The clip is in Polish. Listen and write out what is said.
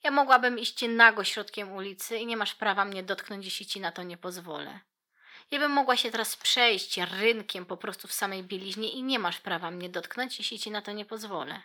Ja mogłabym iść nago środkiem ulicy i nie masz prawa mnie dotknąć, jeśli ci na to nie pozwolę. Ja bym mogła się teraz przejść rynkiem po prostu w samej biliźnie i nie masz prawa mnie dotknąć, jeśli ci na to nie pozwolę.